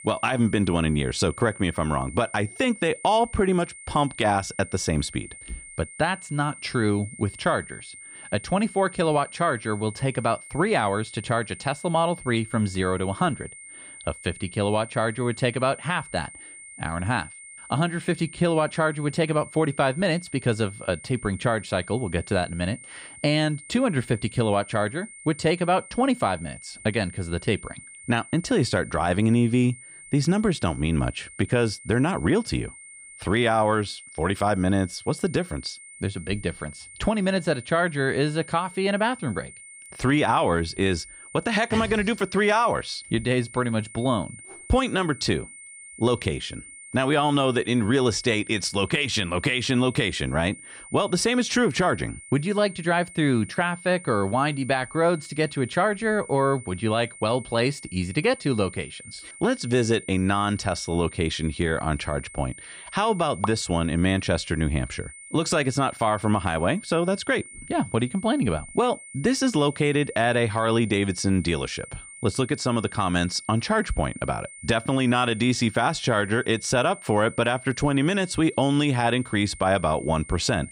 well i haven't been to one in years so correct me if i'm wrong but i think they all pretty much pump gas at the same speed but that's not true with chargers a 24 kilowatt charger will take about 3 hours to charge a tesla model 3 from 0 to 100 a 50 kilowatt charger would take about half that hour and a half a hundred fifty kilowatt charger would take about forty-five minutes because of a tapering charge cycle. We'll get to that in a minute. And 250 kilowatt charger would take about 25 minutes. Again, because of the tapering. Now, until you start driving an EV, these numbers don't mean much because they're not real to you. Three hours, 45 minutes, what's the difference? There's a big difference. 20 minutes at a charger is a coffee and a bathroom break. Three hours is what the heck am I gonna do for three hours? Your day's pretty much blown. Point number two, location. Now we all know that in real estate it's location, location, location, right? Well, the same is true of charging. Would you like to drive through traffic or windy back roads to get to a charger or would you like well-placed, easy to get to locations? Let's visit a non-Tesla location here on ChargePoint. How about this one in Manchester, New Hampshire? Looks like it's not far from a highway, so that's great. Yeah, what are you complaining about? Well, this is located at a Harley-Davidson dealership. Let's look at some of the comments on ChargePoint about it. Definitely not a DC fast charger. It's set up for it, but after 20 minutes, we only had increased by about